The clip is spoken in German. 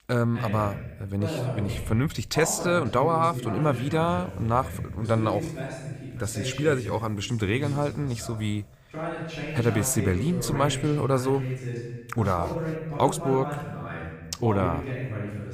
Aber wenn ich, wenn ich vernünftig teste und dauerhaft und immer wieder und, nach, und dann auch, dass die Spieler sich auch an bestimmte Regeln halten, nicht so wie Hertha BSC Berlin zum Beispiel oder so oder Augsburg oder, oder,